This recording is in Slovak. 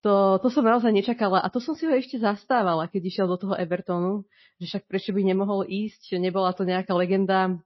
To, to, som naozaj nečakala a to som si ho ešte zastávala, keď išiel do toho Evertonu, že však prečo by nemohol ísť, nebola to nejaká legenda